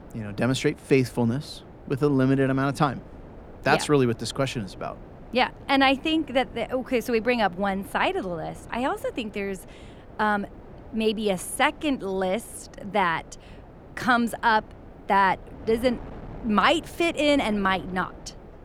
you know demonstrate faithfulness with a limited amount of time that's yeah. really what this question is about yeah and i think that the, okay so we bring up one side of the list i also think there's um, maybe a second list that comes up that doesn't might fit in and might not